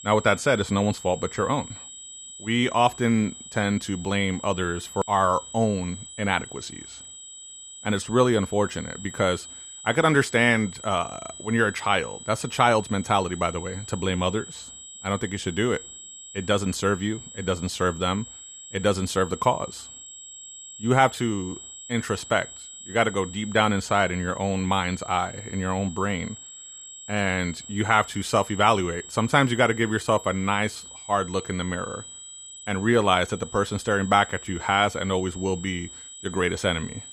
Now, with that said, it's no one's fault but your own. We often tend to blame others for our own inadequacies. And it's really unfortunate because I could understand uh, when you're a child, that's a child's mentality, by the way, to blame others. I don't think you should do it. It doesn't serve you. It doesn't serve them. It doesn't serve the cause. You have to introspect. You got to go deep down inside in your own mind's eye, in your own brain, and you have to self evaluate. Sometimes you got to give yourself a nice, hard look in the mirror and realize that the person staring back at you has and always will be your greatest enemy.